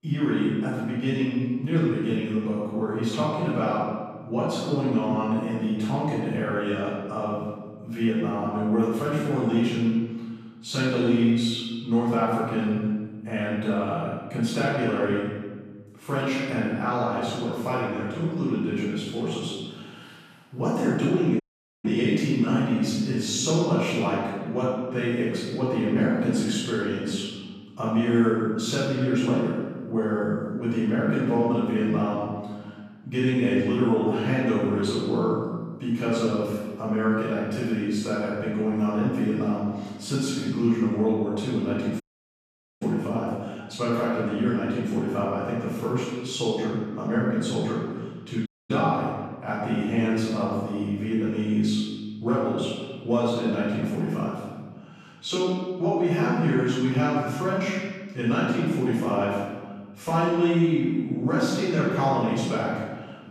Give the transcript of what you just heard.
eerie at the beginning, near the beginning of the book, where he's talking about what's going on in the Tonkin area of Vietnam and where the French Foreign Legion. Senghalese, North African, and uh, constabulary French and allies who are fighting there, to include indigenous forces. What they're doing in the 1890s is so much like what, they ex- what the Americans experience a mere 70 years later, where with the American involvement of Vietnam, getting a literal handover, as it were. Because of American activities that had been going on in Vietnam since the conclusion of World War II in 1945. As a matter of fact, in the year 1945, I think the first soldier, American soldier, to die at the hands of the Vietnamese rebels was in 1945. So what we have here is we have the French in 1945 finally wresting their colonies back